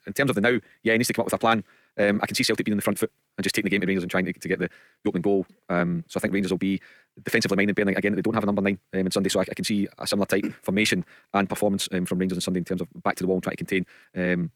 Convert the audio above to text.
in terms of the now, yeah, he needs to come up with a plan. Um, I can see Celtic being in the front foot and just taking the game to Rangers and trying to, to get the, the opening goal. Um, so I think Rangers will be defensively minded again that they don't have a number nine um, in Sunday. So I, I can see a similar type formation and performance um, from Rangers on Sunday in terms of back to the wall and trying to contain um,